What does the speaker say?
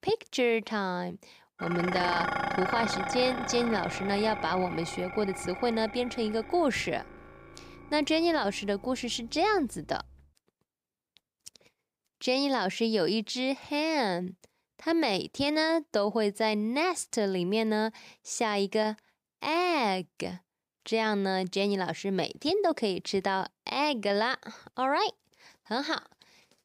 picture time，我们的图画时间。Jenny 老师呢要把我们学过的词汇呢编成一个故事。那 Jenny 老师的故事是这样子的：Jenny 老师有一只 hen，它每天呢都会在 nest 里面呢下一个。egg，这样呢，Jenny 老师每天都可以吃到 egg 啦。All right，很好